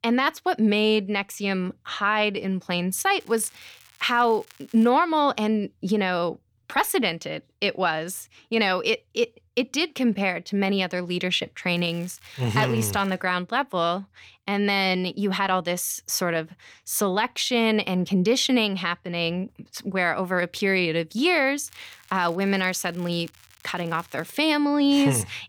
and that's what made Nexium hide in plain sight was how normal and you know Precedented it was, you know. It it it did compare to many other leadership trainings, mm-hmm. at least on the ground level. And then you had all this sort of selection and conditioning happening, where over a period of years, uh, women are suddenly cutting off their families